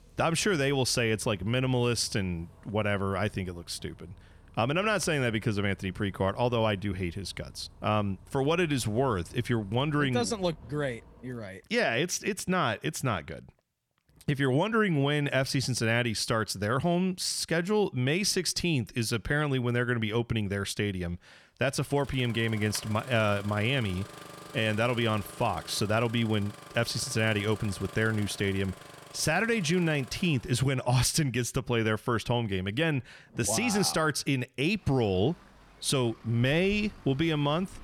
I'm sure they will say it's like minimalist and whatever. I think it looks stupid. Um, and I'm not saying that because of Anthony Precourt, although I do hate his guts. Um, for what it is worth, if you're wondering... It doesn't look great. You're right. Yeah, it's, it's not. It's not good. If you're wondering when FC Cincinnati starts their home schedule, May 16th is apparently when they're going to be opening their stadium. That's a 4 p.m. game against Mi- uh, Miami, and that'll be on Fox. So that'll be when FC Cincinnati opens with their new stadium. Saturday, June 19th, is when Austin gets to play their first home game. Again, the wow. season starts in April, so May will be a month,